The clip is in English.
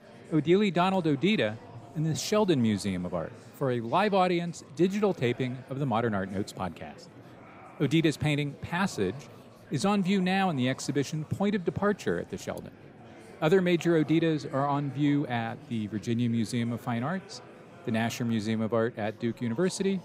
Odile Donald Odita, and the Sheldon Museum of Art. For a live audience digital taping of the Modern Art Notes podcast, Odita's painting Passage is on view now in the exhibition Point of Departure at the Sheldon. Other major Oditas are on view at the Virginia Museum of Fine Arts, the Nasher Museum of Art at Duke University,